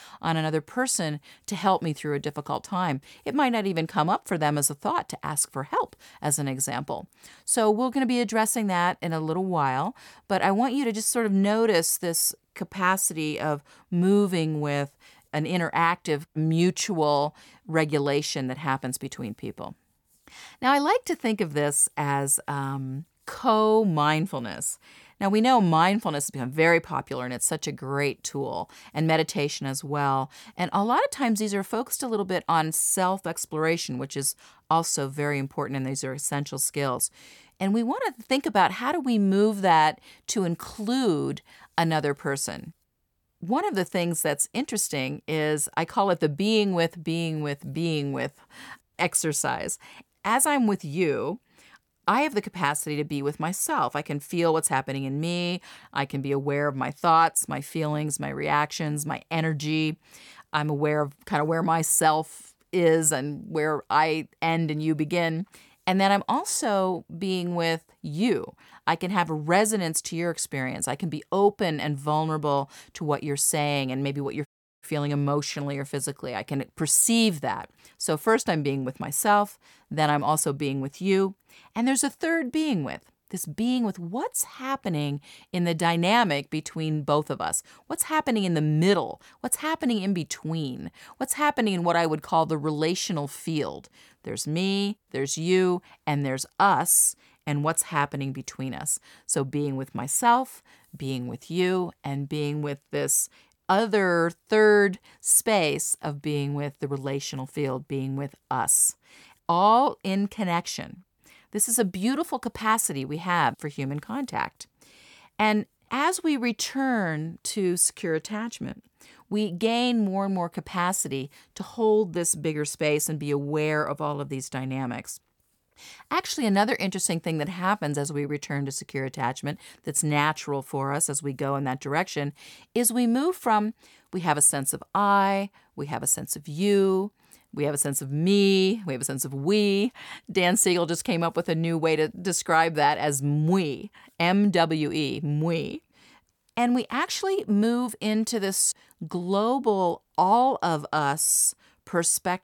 on another person to help me through a difficult time? It might not even come up for them as a thought to ask for help, as an example. So, we're going to be addressing that in a little while, but I want you to just sort of notice this capacity of moving with. An interactive mutual regulation that happens between people. Now, I like to think of this as um, co mindfulness. Now, we know mindfulness has become very popular and it's such a great tool, and meditation as well. And a lot of times, these are focused a little bit on self exploration, which is also very important and these are essential skills. And we want to think about how do we move that to include another person. One of the things that's interesting is I call it the being with, being with, being with exercise. As I'm with you, I have the capacity to be with myself. I can feel what's happening in me. I can be aware of my thoughts, my feelings, my reactions, my energy. I'm aware of kind of where myself is and where I end and you begin. And then I'm also being with you. I can have a resonance to your experience. I can be open and vulnerable to what you're saying and maybe what you're feeling emotionally or physically. I can perceive that. So, first I'm being with myself, then I'm also being with you. And there's a third being with. This being with what's happening in the dynamic between both of us. What's happening in the middle? What's happening in between? What's happening in what I would call the relational field? There's me, there's you, and there's us, and what's happening between us. So, being with myself, being with you, and being with this other third space of being with the relational field, being with us, all in connection. This is a beautiful capacity we have for human contact. And as we return to secure attachment, we gain more and more capacity to hold this bigger space and be aware of all of these dynamics. Actually, another interesting thing that happens as we return to secure attachment that's natural for us as we go in that direction is we move from we have a sense of I, we have a sense of you. We have a sense of me, we have a sense of we. Dan Siegel just came up with a new way to describe that as MWE, M W E, MWE. And we actually move into this global, all of us